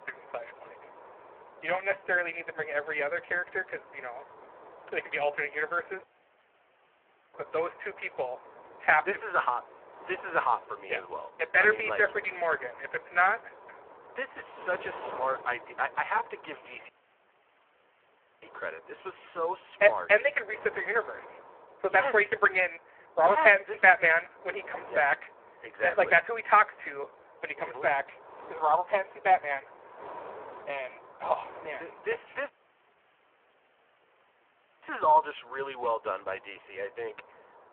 the Flashpoint. You don't necessarily need to bring every other character because you know, they can be alternate universes. But those two people have. This to, is a hot. This is a hot for me yeah. as well. It better I mean, be like, Jeffrey Dean Morgan. If it's not, this is such a smart idea. I, I have to give DC credit. This was so smart, and they can reset their universe. So that's yes. where you can bring in Robert yes, Pattinson this... Batman when he comes yeah, back. Exactly. That, like that's who he talks to when he comes mm-hmm. back is Robert Pattinson Batman. And oh man. Th- this this is all just really well done by DC. I think